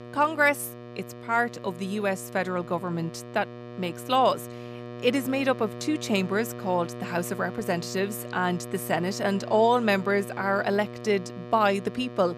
Congress, it's part of the US federal government that makes laws. It is made up of two chambers called the House of Representatives and the Senate, and all members are elected by the people.